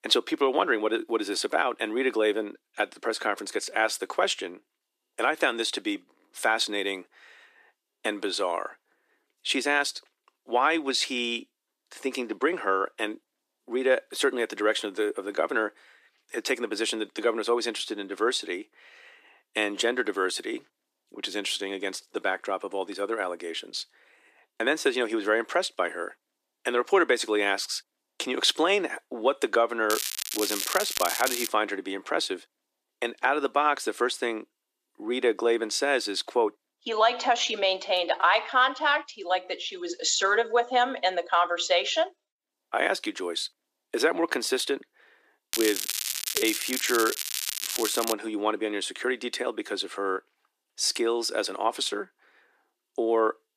and so people are wondering what what is this about. And Rita Glavin, at the press conference, gets asked the question. And I found this to be fascinating and bizarre. She's asked, why was he thinking to bring her? And Rita, certainly at the direction of the, of the governor, had taken the position that the governor is always interested in diversity and gender diversity, which is interesting against the backdrop of all these other allegations. And then says, you know, he was very impressed by her. And the reporter basically asks, can you explain what the governor was impressed by? How did he find her to be impressive? And out of the box, the first thing, rita glavin says is quote he liked how she maintained eye contact he liked that she was assertive with him in the conversation i ask you joyce is that more consistent with a future for someone who you want to be on your security detail because of her skills as an officer or